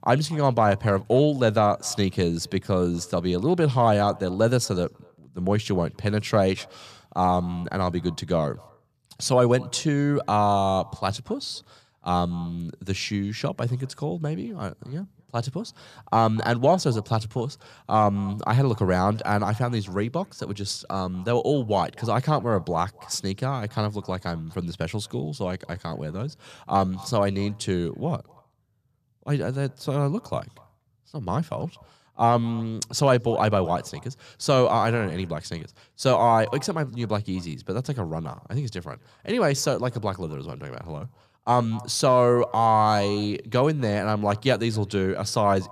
I'm just going to go and buy a pair of all leather sneakers because they'll be a little bit higher. They're leather so that the moisture won't penetrate um, and I'll be good to go. So, I went to uh, Platypus, um, the shoe shop, I think it's called, maybe. I, yeah, Platypus. Um, and whilst I was at Platypus, um, I had a look around and I found these Reeboks that were just, um, they were all white because I can't wear a black sneaker. I kind of look like I'm from the special school, so I, I can't wear those. Um, so, I need to, what? I, that's what I look like. It's not my fault. Um, so I bought, I buy white sneakers. So uh, I don't own any black sneakers. So I except my new black Easies, but that's like a runner. I think it's different. Anyway, so like a black leather is what I'm talking about. Hello. Um, so I go in there and I'm like, yeah, these will do a size